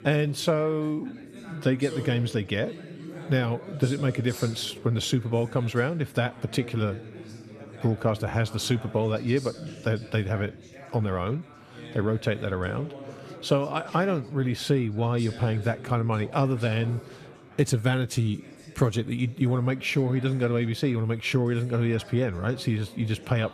and so they get the games they get. Now, does it make a difference when the Super Bowl comes around if that particular broadcaster has the Super Bowl that year, but they, they'd have it on their own? They rotate that around. So I, I don't really see why you're paying that kind of money, other than it's a vanity project that you you want to make sure he doesn't go to ABC, you want to make sure he doesn't go to ESPN, right? So you just you just pay up